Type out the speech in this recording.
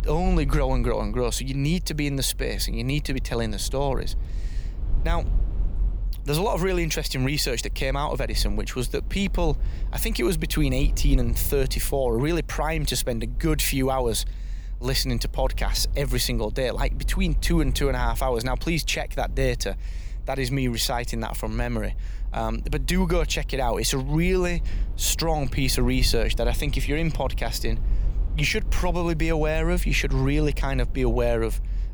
only grow and grow and grow. So you need to be in the space and you need to be telling the stories. Now. There's a lot of really interesting research that came out of Edison, which was that people, I think it was between eighteen and thirty-four, really primed to spend a good few hours listening to podcasts every single day, like between two and two and a half hours. Now, please check that data. That is me reciting that from memory, um, but do go check it out. It's a really strong piece of research that I think if you're in podcasting, you should probably be aware of. You should really kind of be aware of